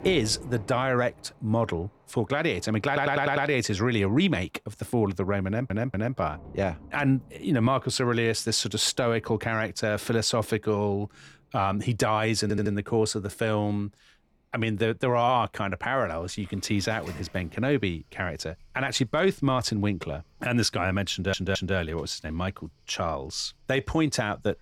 is the direct model for Gladiator. I mean, Gladiator is really a remake of the fall of the Roman Empire. Yeah. And, you know, Marcus Aurelius, this sort of stoical character, philosophical, um, he dies in the course of the film. I mean, there, there are kind of parallels you can tease out with his Ben Kenobi character. And actually, both Martin Winkler and this guy I mentioned earlier, what was his name? Michael Charles, they point out that